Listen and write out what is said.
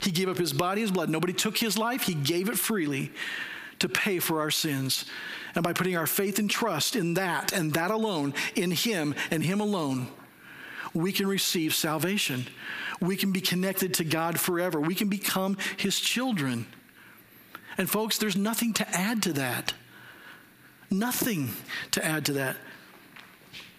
he gave up his body his blood nobody took his life he gave it freely to pay for our sins and by putting our faith and trust in that and that alone in him and him alone we can receive salvation we can be connected to God forever we can become his children and folks there's nothing to add to that Nothing to add to that.